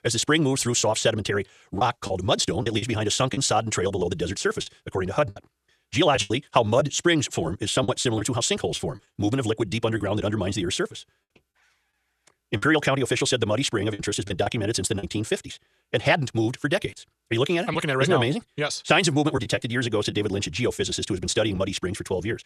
As the spring moves through soft sedimentary rock called mudstone, it leaves behind a sunken, sodden trail below the desert surface, according to HUDNUT. Geologically, how mud springs form is somewhat similar to how sinkholes form—movement of liquid deep underground that undermines the earth's surface. Imperial County officials said the muddy spring of interest has been documented since the 1950s and hadn't moved for decades. Are you looking at it? I'm looking at it right Isn't now. Isn't it amazing? Yes. Signs of movement were detected years ago, said David Lynch, a geophysicist who has been studying Muddy Springs for 12 years.